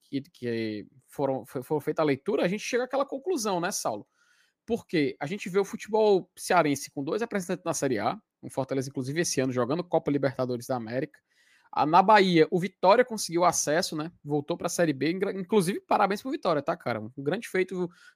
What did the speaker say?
que foram, foi foram feita a leitura, a gente chega àquela conclusão, né, Saulo? Porque a gente vê o futebol cearense com dois representantes na Série A, um Fortaleza, inclusive, esse ano, jogando Copa Libertadores da América. Na Bahia, o Vitória conseguiu acesso, né? Voltou para a Série B, inclusive, parabéns pro Vitória, tá, cara? Um grande feito. O